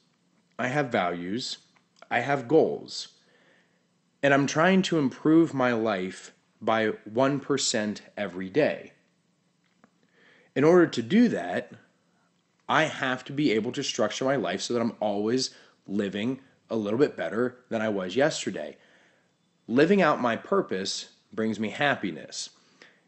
i have values i have goals and i'm trying to improve my life by 1% every day in order to do that I have to be able to structure my life so that I'm always living a little bit better than I was yesterday. Living out my purpose brings me happiness.